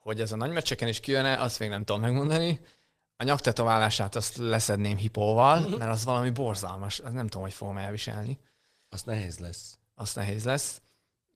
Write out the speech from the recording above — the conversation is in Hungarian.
hogy ez a nagy meccseken is kijön azt még nem tudom megmondani. A nyaktetoválását azt leszedném hipóval, mm-hmm. mert az valami borzalmas, az nem tudom, hogy fogom elviselni. Azt nehéz lesz. Azt nehéz lesz.